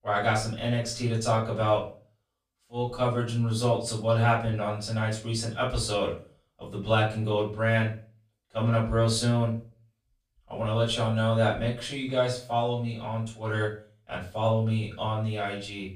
where I got some NXT to talk about, full coverage and results of what happened on tonight's recent episode of the Black and Gold Brand coming up real soon. I want to let y'all know that make sure you guys follow me on Twitter and follow me on the IG.